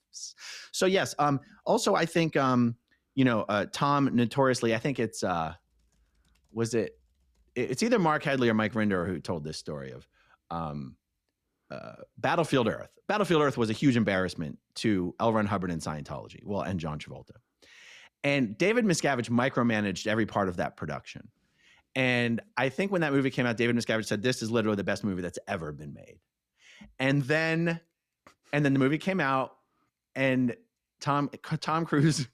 So, yes. Um. Also, I think, Um. you know, uh, Tom notoriously, I think it's, uh, was it? It's either Mark Headley or Mike Rinder who told this story of um, uh, Battlefield Earth. Battlefield Earth was a huge embarrassment to Elron Hubbard and Scientology. Well, and John Travolta and David Miscavige micromanaged every part of that production. And I think when that movie came out, David Miscavige said, "This is literally the best movie that's ever been made." And then, and then the movie came out, and Tom Tom Cruise